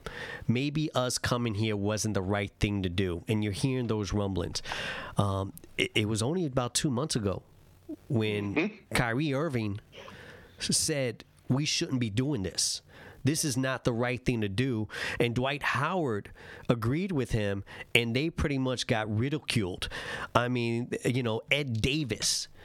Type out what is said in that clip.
Maybe us coming here wasn't the right thing to do. And you're hearing those rumblings. Um, it, it was only about two months ago when Kyrie Irving said we shouldn't be doing this. This is not the right thing to do. And Dwight Howard. Agreed with him and they pretty much got ridiculed. I mean, you know, Ed Davis.